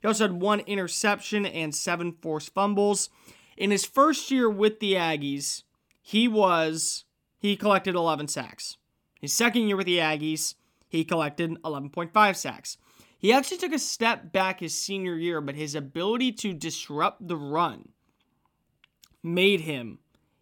he also had one interception and seven forced fumbles in his first year with the aggies he was he collected 11 sacks his second year with the aggies he collected 11.5 sacks he actually took a step back his senior year but his ability to disrupt the run Made him